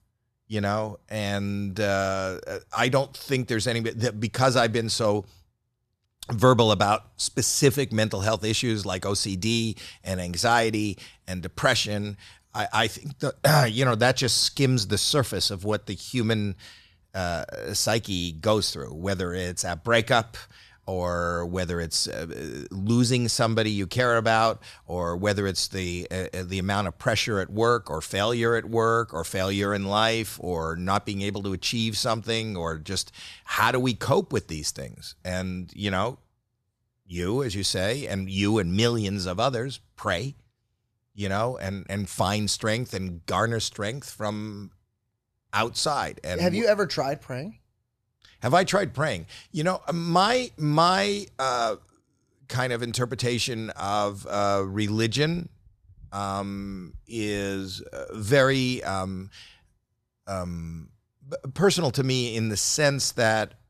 You know, and uh, I don't think there's any that because I've been so verbal about specific mental health issues like OCD and anxiety and depression. I, I think that uh, you know that just skims the surface of what the human uh, psyche goes through, whether it's a breakup or whether it's uh, losing somebody you care about or whether it's the uh, the amount of pressure at work or failure at work or failure in life or not being able to achieve something or just how do we cope with these things and you know you as you say and you and millions of others pray you know and and find strength and garner strength from outside and Have you ever tried praying have I tried praying? You know, my my uh, kind of interpretation of uh, religion um, is very um, um, personal to me in the sense that